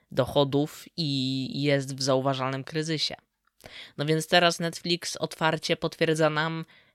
dochodów i jest w zauważalnym kryzysie. No więc teraz Netflix otwarcie potwierdza nam.